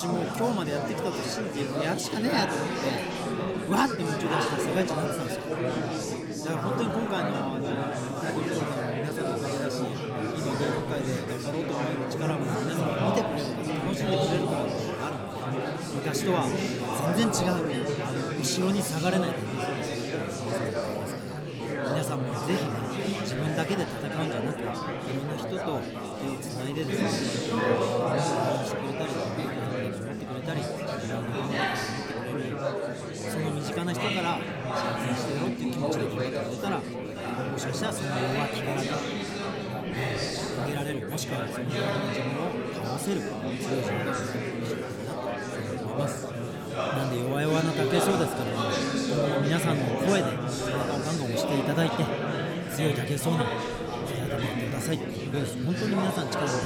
もう今日までやってきたと信じてもうやるしかねえやと思ってうわって夢中出した世界一になってたんですよ。だから本当に今回のあのあタイトル取れたのも皆さんのおかげだし今芸能界で頑張ろうと思える力も皆さんが見てくれるから楽しんでくれるからっていうのがあるんでね昔とは全然違うあの後ろに下がれない竹井壮が育ってるのは皆さんのおかげですから皆さんもぜひね自分だけで戦うんじゃなくいろんな人と手をつないでですねあの自分のことを応援してくれたり自分を家族だと思ってくれたり自分を仲間だと思ってくれるその身近な人から幸せにしてやろうっていう気持ちで頑張ってくれたらもしかしたらその弱気からねうん逃げられるもしくはその弱気な自分を倒せる強い自分が生まれるのかもしれないなとそういうのに思いますなんで弱々な竹荘ですけれども今後も皆さんの声で背中をガンガン押していただいて強い竹荘に育ててやってくださいっていうことです本当に皆さん力に